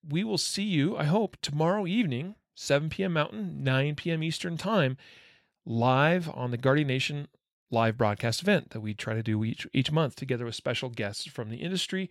we will see you, I hope, tomorrow evening, 7 p.m. Mountain, 9 p.m. Eastern Time, live on the Guardian Nation. Live broadcast event that we try to do each each month together with special guests from the industry.